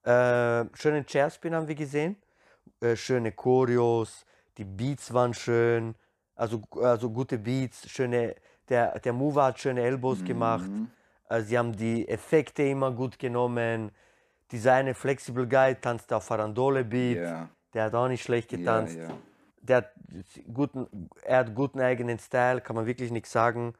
schöne Chairspin haben wir gesehen, äh, schöne Choreos, die Beats waren schön. Also, also gute Beats, schöne, der, der Mover hat schöne Elbows mhm. gemacht, äh, sie haben die Effekte immer gut genommen seine Flexible Guide tanzt auf Farandole Beat. Yeah. Der hat auch nicht schlecht getanzt. Yeah, yeah. Der hat guten, er hat guten eigenen Style, kann man wirklich nichts sagen.